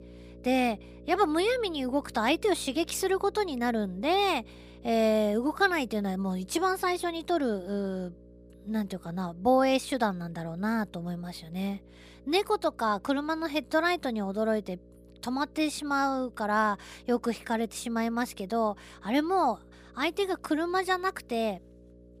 でやっぱむやみに動くと相手を刺激することになるんで、えー、動かないっていうのはもう一番最初に取る何ていうかな防衛手段ななんだろうなと思いますよね猫とか車のヘッドライトに驚いて止まってしまうからよく引かれてしまいますけどあれも相手が車じゃなくて。